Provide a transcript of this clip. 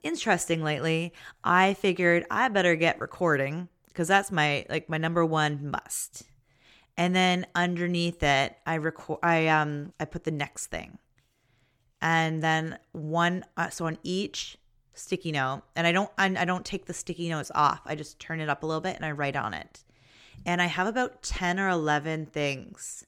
interesting lately, I figured I better get recording. Because that's my like my number one must, and then underneath it, I record, I um, I put the next thing, and then one, so on each sticky note, and I don't, I don't take the sticky notes off. I just turn it up a little bit, and I write on it, and I have about ten or eleven things